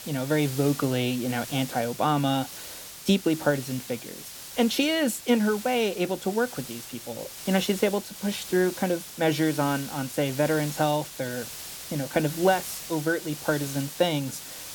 you know, very vocally, you know, anti-Obama, deeply partisan figures, and she is, in her way, able to work with these people. You know, she's able to push through kind of measures on, on say, veterans' health or, you know, kind of less overtly partisan things